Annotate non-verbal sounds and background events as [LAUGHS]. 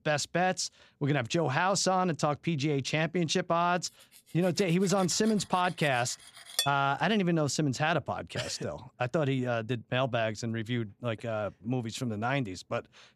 Best Bets. We're going to have Joe House on and talk PGA Championship odds. You know, he was on Simmons' podcast. Uh, I didn't even know Simmons had a podcast still. [LAUGHS] I thought he uh, did mailbags and reviewed, like, uh, movies from the 90s. But